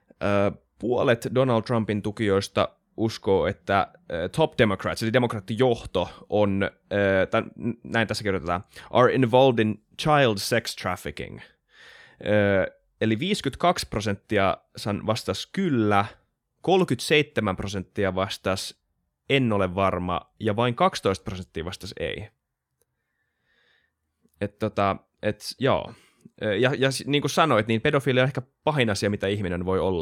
puolet Donald Trumpin tukijoista uskoo, että top democrats, eli demokraattijohto, on näin tässä kirjoitetaan, are involved in child sex trafficking. Eli 52 prosenttia vastasi kyllä, 37 prosenttia vastasi en ole varma, ja vain 12 prosenttia vastasi ei. Että tota, että joo. Ja, ja niin kuin sanoit, niin pedofiili on ehkä pahin asia, mitä ihminen voi